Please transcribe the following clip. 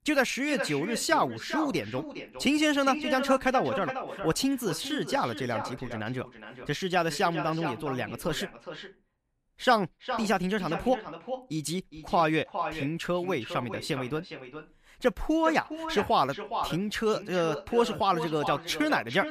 就在十月九日下午十五点钟。秦先生呢，就将车开到我这儿了。我亲自试驾了这辆吉普指南者。这试驾的项目当中也做了两个测试：上地下停车场的坡，以及跨越停车位上面的限位墩。这坡呀，是画了停车，这个坡是画了这个叫吃奶的劲